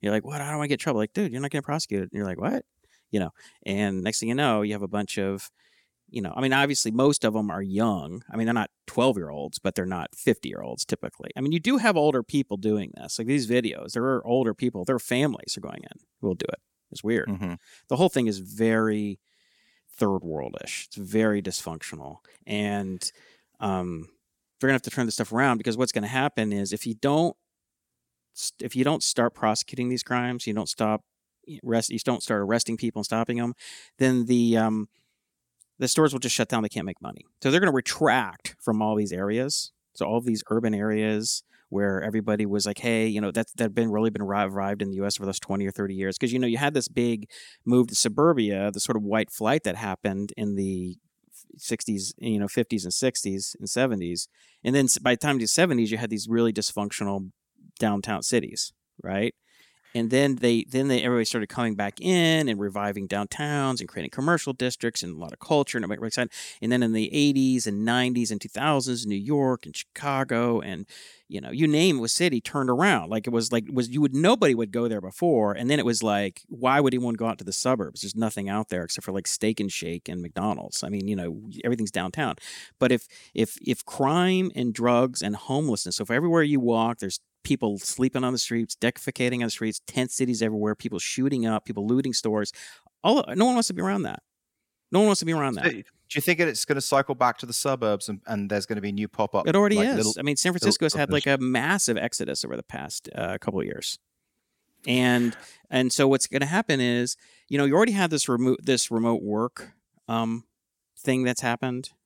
you're like what i don't want to get in trouble like dude you're not going to prosecute it. and you're like what you know and next thing you know you have a bunch of you know i mean obviously most of them are young i mean they're not 12 year olds but they're not 50 year olds typically i mean you do have older people doing this like these videos there are older people their families are going in we'll do it it's weird mm-hmm. the whole thing is very Third worldish. It's very dysfunctional, and um, they are gonna have to turn this stuff around because what's gonna happen is if you don't, if you don't start prosecuting these crimes, you don't stop rest, you don't start arresting people and stopping them, then the um, the stores will just shut down. They can't make money, so they're gonna retract from all these areas. So all these urban areas. Where everybody was like, hey, you know, that's been really been arrived in the US for those 20 or 30 years. Cause, you know, you had this big move to suburbia, the sort of white flight that happened in the 60s, you know, 50s and 60s and 70s. And then by the time the 70s, you had these really dysfunctional downtown cities, right? And then they, then they, everybody started coming back in and reviving downtowns and creating commercial districts and a lot of culture and everything And then in the 80s and 90s and 2000s, New York and Chicago and you know, you name was city, turned around like it was like was you would nobody would go there before. And then it was like, why would anyone go out to the suburbs? There's nothing out there except for like steak and shake and McDonald's. I mean, you know, everything's downtown. But if if if crime and drugs and homelessness, so if everywhere you walk, there's People sleeping on the streets, decapitating on the streets, tent cities everywhere. People shooting up, people looting stores. All no one wants to be around that. No one wants to be around so that. Do you think it's going to cycle back to the suburbs and, and there's going to be new pop up? It already like is. Little, I mean, San Francisco has had population. like a massive exodus over the past uh, couple of years. And and so what's going to happen is you know you already have this remote this remote work um thing that's happened